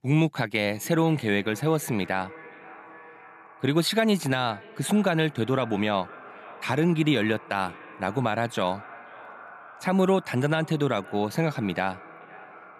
새로운 계획을 세웠습니다. 그리고 시간이 지나 그 순간을 되돌아보며 다른 길이 열렸다 라고 말하죠. 참으로 단단한 태도라고 생각합니다.